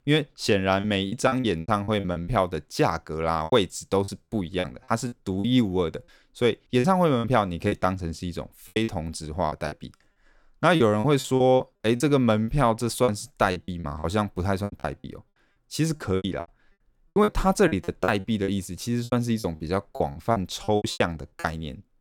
为显然每一张演唱会门票的价格啦、位置都是不一样的，它是独一无二的。所以演唱会门票，你可以当成是一种非同质化的代币。那有人会说：“诶、欸，这个门票这算是代币吗？好像不太算代币哦。”其实可以啦，因为它这里的代币的意思，其实算是一种比较广泛抽象的概念